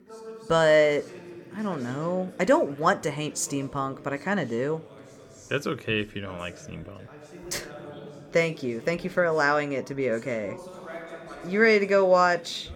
But I don't know. I don't want to hate steampunk, but I kind of do. That's okay if you don't like steampunk. Thank you. Thank you for allowing it to be okay. You ready to go watch